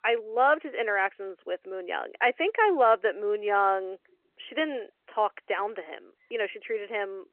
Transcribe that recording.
I loved his interactions with Moon Young. I think I love that Moon Young she didn't talk down to him you know she treated him